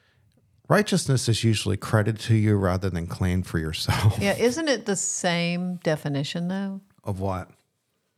righteousness is usually credited to you rather than claimed for yourself yeah isn't it the same definition though of what